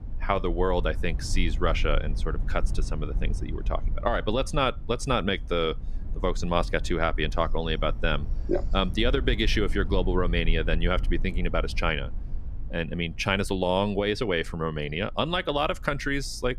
how the world, I think, sees Russia and sort of cuts to some of the things that you were talking about. All right, but let's not let's not make the, the folks in Moscow too happy and talk only about them. Yeah. Um, the other big issue, if you're global Romania, then you have to be thinking about is China. And I mean, China's a long ways away from Romania. Unlike a lot of countries,